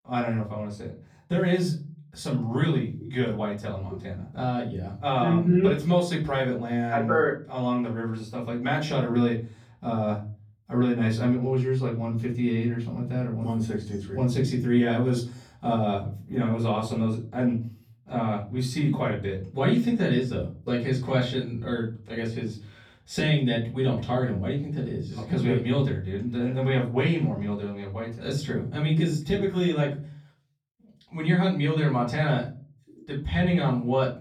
I don't even know if I want to say it. There is some really good whitetail in Montana. Uh, yeah. Um, mm-hmm. but it's mostly private land along the rivers and stuff. Like Matt shot a really, uh, a really nice. I mean, what was yours like, one fifty eight or something like that, or 15- one sixty three, one sixty three? Yeah, it was. Uh, you know, it was awesome. Those and uh, we see quite a bit. Why do you think that is, though? Like his question, or I guess his saying that we don't target him. Why do you think that is? Is because it it we wait. have mule deer, dude, and yeah. then we have way more mule deer than we have whitetail. That's true. I mean, because typically, like when you're hunting mule deer in montana depending on what